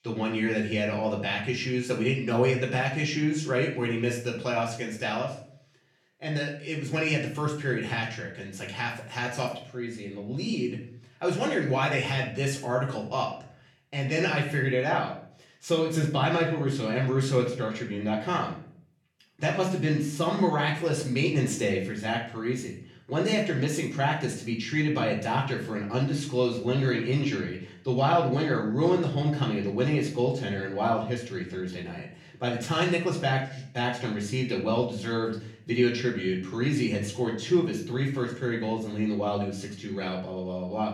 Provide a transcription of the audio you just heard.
the one year that he had all the back issues that we didn't know he had the back issues, right? When he missed the playoffs against Dallas. And the, it was when he had the first period hat trick, and it's like half, hats off to Prezi and the lead. I was wondering why they had this article up, and then I figured it out. So it says by Michael Russo, M Russo at StarTribune.com. That must have been some miraculous maintenance day for Zach Parise. One day after missing practice to be treated by a doctor for an undisclosed lingering injury, the Wild winger ruined the homecoming of the winningest goaltender in Wild history Thursday night. By the time Nicholas Bax- Baxter received a well-deserved video tribute, Parise had scored two of his three first period goals in leading the Wild to a 6-2 route, blah, blah, blah, blah,